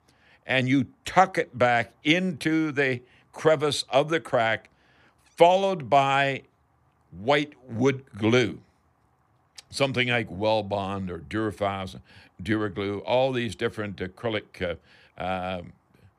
And you tuck it back into the crevice of the crack, followed by white wood glue. Something like Wellbond or dura Duraglue, all these different acrylic uh, uh,